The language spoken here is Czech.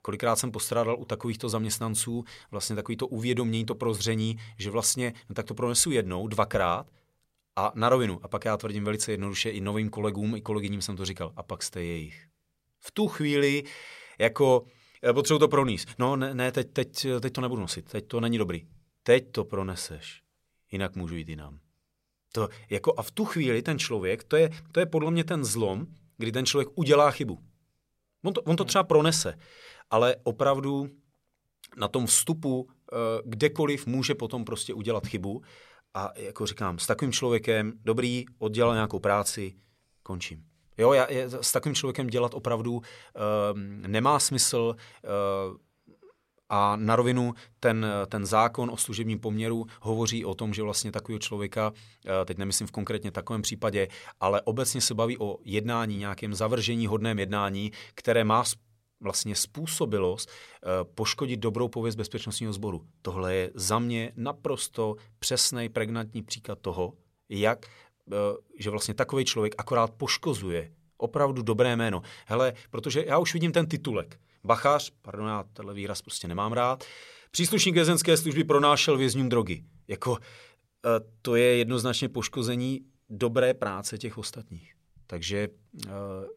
kolikrát jsem postrádal u takovýchto zaměstnanců vlastně takový to uvědomění, to prozření, že vlastně no, tak to pronesu jednou, dvakrát a na rovinu. A pak já tvrdím velice jednoduše i novým kolegům, i kolegyním jsem to říkal, a pak jste jejich. V tu chvíli jako potřebuji to pronést. No ne, ne teď, teď, teď, to nebudu nosit, teď to není dobrý. Teď to proneseš, jinak můžu jít i nám. To, jako, a v tu chvíli ten člověk, to je, to je podle mě ten zlom, kdy ten člověk udělá chybu. On to, on to třeba pronese, ale opravdu na tom vstupu e, kdekoliv může potom prostě udělat chybu. A jako říkám, s takovým člověkem dobrý, oddělal nějakou práci, končím. Jo, já je, s takovým člověkem dělat opravdu e, nemá smysl. E, a na rovinu ten, ten, zákon o služebním poměru hovoří o tom, že vlastně takového člověka, teď nemyslím v konkrétně takovém případě, ale obecně se baví o jednání, nějakém zavržení, hodném jednání, které má vlastně způsobilost poškodit dobrou pověst bezpečnostního sboru. Tohle je za mě naprosto přesný, pregnantní příklad toho, jak, že vlastně takový člověk akorát poškozuje opravdu dobré jméno. Hele, protože já už vidím ten titulek, bachař, pardon, já tenhle výraz prostě nemám rád, příslušník vězenské služby pronášel vězňům drogy. Jako, to je jednoznačně poškození dobré práce těch ostatních. Takže